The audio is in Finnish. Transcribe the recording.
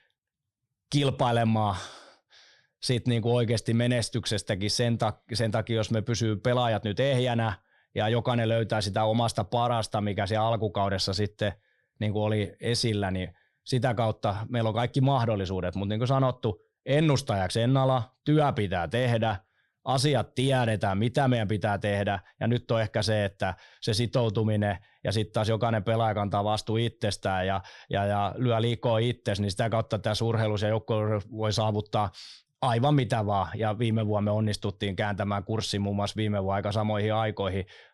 kilpailemaan niin oikeasti menestyksestäkin sen, tak- sen takia, jos me pysyy pelaajat nyt ehjänä ja jokainen löytää sitä omasta parasta, mikä se alkukaudessa sitten niin oli esillä, niin sitä kautta meillä on kaikki mahdollisuudet, mutta niin kuin sanottu, ennustajaksi ennala, työ pitää tehdä, asiat tiedetään, mitä meidän pitää tehdä, ja nyt on ehkä se, että se sitoutuminen, ja sitten taas jokainen pelaaja kantaa vastuu itsestään ja, ja, ja lyö liikoa itsestä, niin sitä kautta tämä surheilus ja joukko voi saavuttaa aivan mitä vaan, ja viime vuonna me onnistuttiin kääntämään kurssi muun muassa viime vuonna aika samoihin aikoihin,